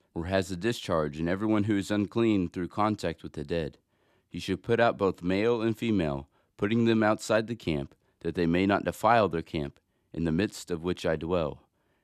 or has a discharge and everyone who is unclean through contact with the dead you should put out both male and female putting them outside the camp that they may not defile their camp in the midst of which i dwell